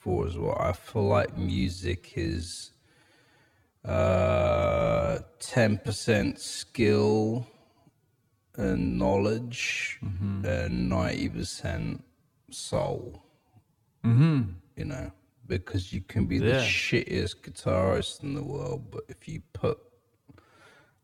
as well i feel like music is uh, 10% skill and knowledge mm-hmm. and 90% soul mm-hmm. you know because you can be yeah. the shittiest guitarist in the world but if you put